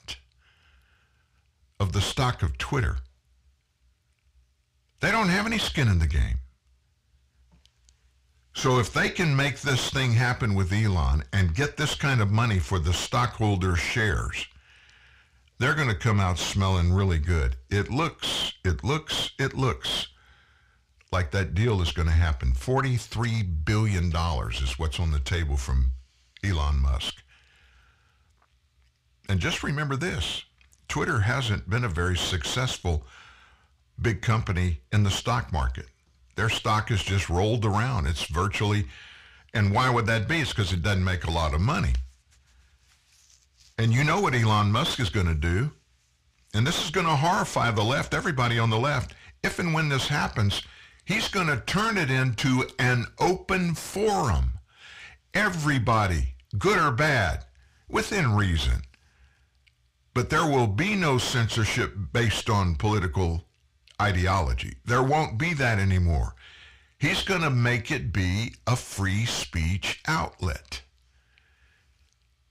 the stock of Twitter? They don't have any skin in the game. So, if they can make this thing happen with Elon and get this kind of money for the stockholder shares, they're going to come out smelling really good. It looks, it looks, it looks like that deal is going to happen. $43 billion is what's on the table from Elon Musk. And just remember this Twitter hasn't been a very successful big company in the stock market. Their stock is just rolled around. It's virtually. And why would that be? It's because it doesn't make a lot of money. And you know what Elon Musk is going to do. And this is going to horrify the left, everybody on the left. If and when this happens, he's going to turn it into an open forum. Everybody, good or bad, within reason. But there will be no censorship based on political ideology there won't be that anymore he's going to make it be a free speech outlet